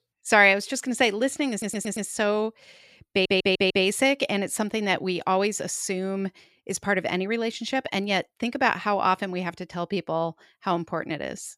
Sorry. I was just gonna say listening is so basic and it's something that we always assume is part of any relationship. And yet think about how often we have to tell people how important it is.